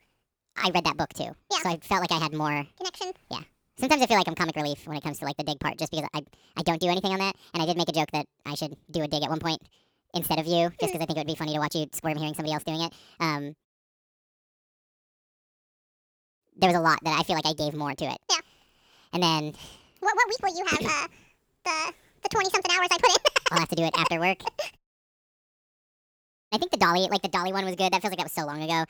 i read that book too yeah so i felt like i had more connection yeah sometimes i feel like i'm comic relief when it comes to like the dig part just because i i don't do anything on that and i did make a joke that i should do a dig at one point instead of you just because mm-hmm. i think it would be funny to watch you squirm hearing somebody else doing it um, there was a lot that i feel like i gave more to it yeah and then what what week will you have uh the the 20 something hours i put in i'll have to do it after work and I think the dolly, like the dolly one was good. That feels like that was so long ago.